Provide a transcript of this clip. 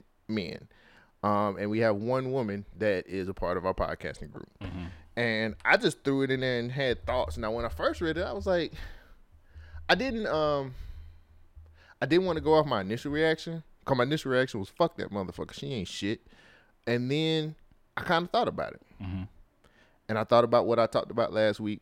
men. Um, and we have one woman that is a part of our podcasting group, mm-hmm. and I just threw it in there and had thoughts. Now, when I first read it, I was like, I didn't, um, I didn't want to go off my initial reaction because my initial reaction was, "Fuck that motherfucker, she ain't shit." And then I kind of thought about it, mm-hmm. and I thought about what I talked about last week